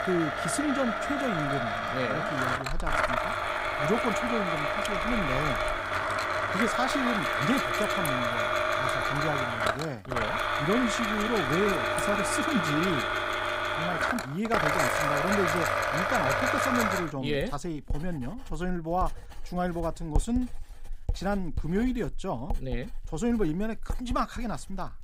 그 기승전 최저임금 뭐 네. 이렇게 이야기를 하지 않습니까? 무조건 최저임금 탓을 하는데 그게 사실은 굉장히 복잡한 문제라서 경제학이라는 게 예. 이런 식으로 왜 기사를 쓰는지 정말 참 이해가 되지 않습니다. 그런데 이제 일단 어떻게 썼는지를 좀 예. 자세히 보면요. 조선일보와 중앙일보 같은 것은 지난 금요일이었죠. 네. 조선일보 인면에 큼지막하게 났습니다.